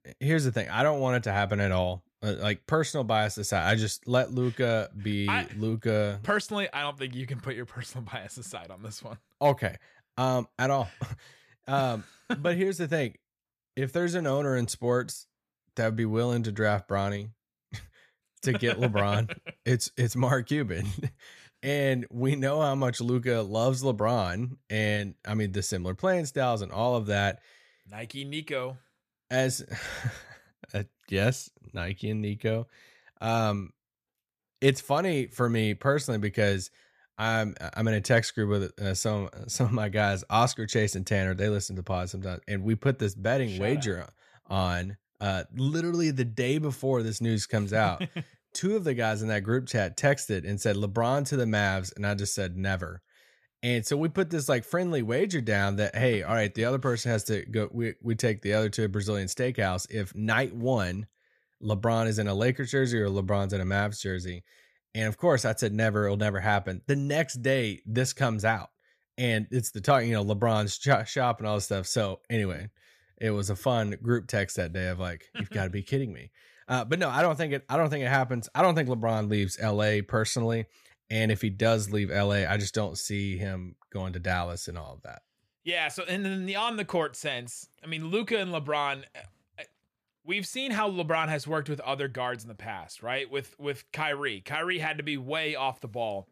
here's the thing. I don't want it to happen at all. Uh, like personal bias aside. I just let Luca be I, Luca. Personally, I don't think you can put your personal bias aside on this one. Okay. Um at all. um, but here's the thing: if there's an owner in sports that would be willing to draft Bronny to get LeBron, it's it's Mark Cuban. And we know how much Luca loves LeBron, and I mean the similar playing styles and all of that. Nike and Nico, as yes, Nike and Nico. Um, it's funny for me personally because I'm I'm in a text group with uh, some some of my guys, Oscar Chase and Tanner. They listen to pod sometimes, and we put this betting Shut wager up. on uh literally the day before this news comes out. Two of the guys in that group chat texted and said LeBron to the Mavs, and I just said never. And so we put this like friendly wager down that hey, all right, the other person has to go. We, we take the other to a Brazilian steakhouse if night one LeBron is in a Lakers jersey or LeBron's in a Mavs jersey. And of course, I said never; it'll never happen. The next day, this comes out, and it's the talk, you know, LeBron's shop and all this stuff. So anyway. It was a fun group text that day of like, you've got to be kidding me. Uh, but no, I don't think it, I don't think it happens. I don't think LeBron leaves LA personally. And if he does leave LA, I just don't see him going to Dallas and all of that. Yeah. So in the, in the on the court sense, I mean, Luca and LeBron, we've seen how LeBron has worked with other guards in the past, right? With, with Kyrie, Kyrie had to be way off the ball.